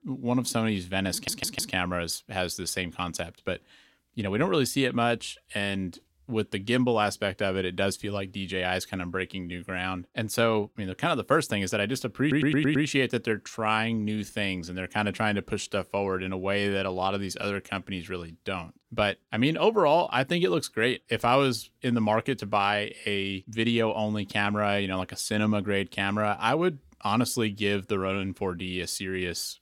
One of Sony's Venice cameras has the same concept, but you know, we don't really see it much and with the gimbal aspect of it, it does feel like DJI is kind of breaking new ground. And so, I mean, kind of the first thing is that I just appreciate that they're trying new things and they're kind of trying to push stuff forward in a way that a lot of these other companies really don't. But I mean, overall, I think it looks great. If I was in the market to buy a video-only camera, you know, like a cinema-grade camera, I would Honestly, give the Ronin 4D a serious